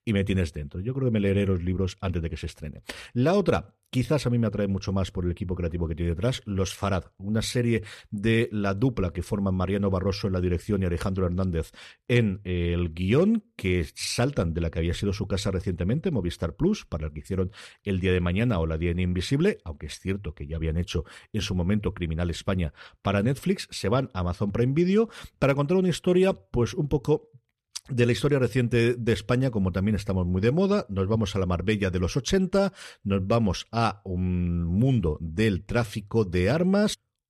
Y me tienes dentro. Yo creo que me leeré los libros antes de que se estrene. La otra. Quizás a mí me atrae mucho más por el equipo creativo que tiene detrás, los Farad, una serie de la dupla que forman Mariano Barroso en la dirección y Alejandro Hernández en el guión, que saltan de la que había sido su casa recientemente, Movistar Plus, para la que hicieron El Día de Mañana o La Día en Invisible, aunque es cierto que ya habían hecho en su momento Criminal España para Netflix, se van a Amazon Prime Video para contar una historia, pues un poco. De la historia reciente de España, como también estamos muy de moda, nos vamos a la Marbella de los 80, nos vamos a un mundo del tráfico de armas.